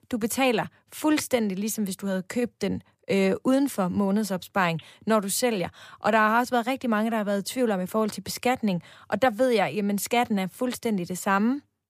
du betaler fuldstændig ligesom, hvis du havde købt den Øh, uden for månedsopsparing, når du sælger. Og der har også været rigtig mange, der har været i tvivl om i forhold til beskatning. Og der ved jeg, at skatten er fuldstændig det samme,